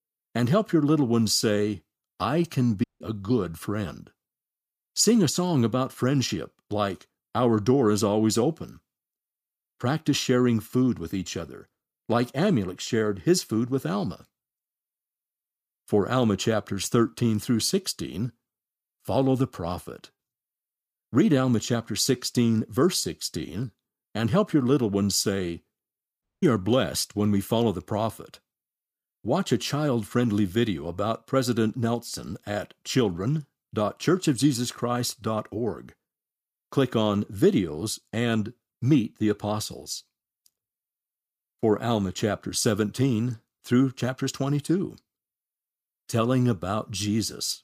and help your little ones say, I can be a good friend sing a song about friendship, like "our door is always open." practice sharing food with each other, like amulek shared his food with alma. for alma chapters 13 through 16, follow the prophet. read alma chapter 16 verse 16 and help your little ones say, are blessed when we follow the prophet." watch a child friendly video about president nelson at children. Dot Church of Jesus Christ. Dot org. Click on videos and meet the apostles for Alma Chapter Seventeen through Chapters Twenty Two. Telling about Jesus.